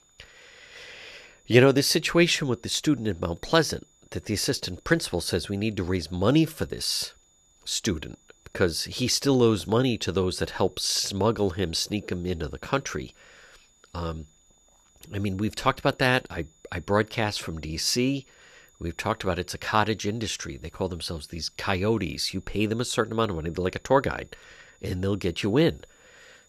you know, this situation with the student in Mount Pleasant that the assistant principal says we need to raise money for this student because he still owes money to those that help smuggle him, sneak him into the country. Um, I mean, we've talked about that. I, I broadcast from DC we've talked about it. it's a cottage industry they call themselves these coyotes you pay them a certain amount of money they're like a tour guide and they'll get you in